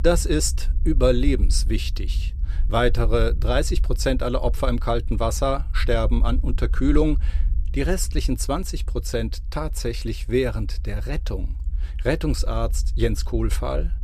Das ist überlebenswichtig. Weitere 30% Prozent aller Opfer im kalten Wasser sterben an Unterkühlung. Die restlichen 20% Prozent tatsächlich während der Rettung. Rettungsarzt Jens Kohlfall.